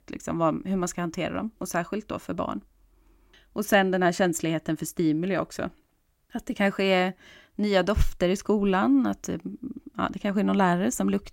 liksom vad, hur man ska hantera dem, och särskilt då för barn. Och sen den här känsligheten för stimuli också, att det kanske är nya dofter i skolan, att ja, det kanske är någon lärare som